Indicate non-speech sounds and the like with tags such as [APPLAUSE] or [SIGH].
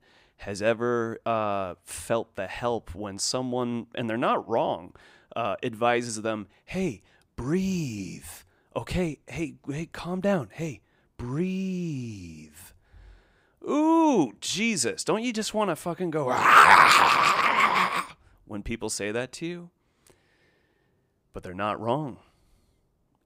has ever uh, felt the help when someone, and they're not wrong. Uh, advises them, hey, breathe. Okay, hey, hey, calm down. Hey, breathe. Ooh, Jesus. Don't you just want to fucking go [LAUGHS] when people say that to you? But they're not wrong.